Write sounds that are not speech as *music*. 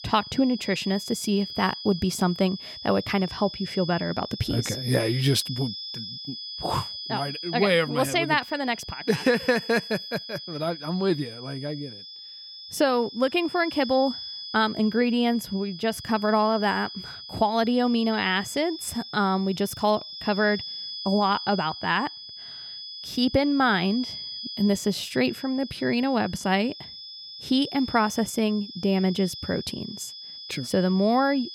Talk to a nutritionist to see if that would be something that would kind of help you feel better about the piece. Okay. Yeah. You just, whew, oh, right, okay. we'll my save that it. for the next podcast. *laughs* but I, I'm with you. Like, I get it. So, looking for in kibble um, ingredients, we just covered all of that. Quality amino acids, um, we just call, covered a lot about that. Keep in mind, and this is straight from the Purina website. Heat and processing damages proteins. True. So the more